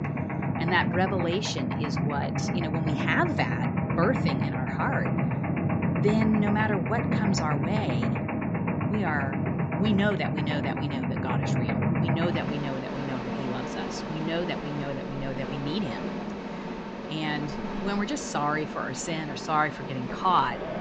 and that revelation is what you know when we have that birthing in our heart, then no matter what comes our way, we are. We know that we know that we know that God is real. We know that we know that we know that He loves us. We know that we know that we know that we need Him. And when we're just sorry for our sin or sorry for getting caught,